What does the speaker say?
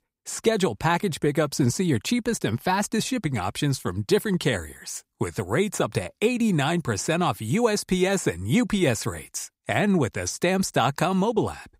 Schedule package pickups and see your cheapest and fastest shipping options from different carriers. With rates up to 89% off USPS and UPS rates. And with the Stamps.com mobile app,